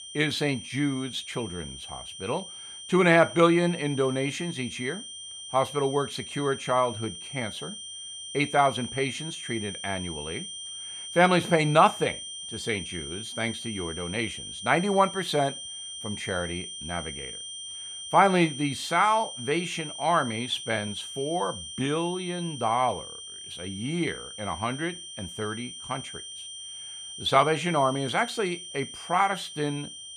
it is st jude's children's hospital 2.5 billion in donations each year hospital works to cure childhood cancer 8,000 patients treated annually families pay nothing to st jude's thanks to your donations 91% from charity navigators. Finally, the Salvation Army spends $4 billion a year in 130 countries. The Salvation Army is actually a Protestant